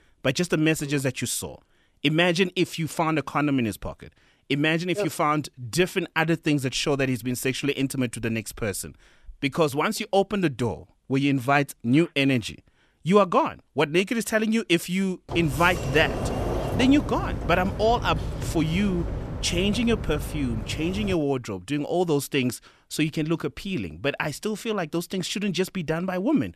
by just the messages that you saw. Imagine if you found a condom in his pocket. Imagine if yes. you found different other things that show that he's been sexually intimate to the next person because once you open the door where you invite new energy you are gone what naked is telling you if you invite that then you're gone but I'm all up for you changing your perfume changing your wardrobe doing all those things so you can look appealing but I still feel like those things shouldn't just be done by women